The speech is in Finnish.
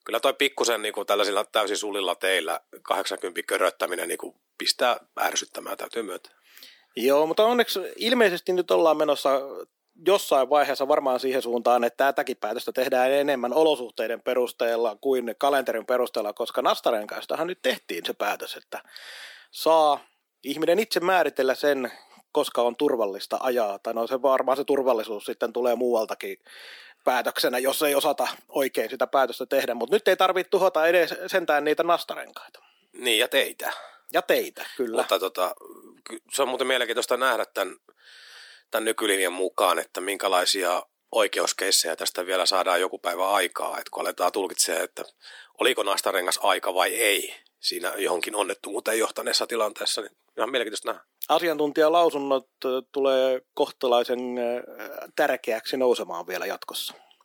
kyllä toi pikkusen niin tällaisilla täysin sulilla teillä 80 köröttäminen pistää ärsyttämään täytyy myötä. Joo, mutta onneksi ilmeisesti nyt ollaan menossa jossain vaiheessa varmaan siihen suuntaan, että tätäkin päätöstä tehdään enemmän olosuhteiden perusteella kuin kalenterin perusteella, koska nastarenkaistahan nyt tehtiin se päätös, että saa ihminen itse määritellä sen, koska on turvallista ajaa, tai no se varmaan se turvallisuus sitten tulee muualtakin päätöksenä, jos ei osata oikein sitä päätöstä tehdä, mutta nyt ei tarvitse tuhota edes sentään niitä nastarenkaita. Niin ja teitä. Ja teitä, kyllä. Mutta tota, ky- se on muuten mielenkiintoista nähdä tämän, tämän nykylinjan mukaan, että minkälaisia oikeuskessejä tästä vielä saadaan joku päivä aikaa, että kun aletaan tulkitsemaan, että oliko nastarengas aika vai ei siinä johonkin onnettomuuteen johtaneessa tilanteessa, niin ihan mielenkiintoista nähdä. Asiantuntijalausunnot tulee kohtalaisen tärkeäksi nousemaan vielä jatkossa.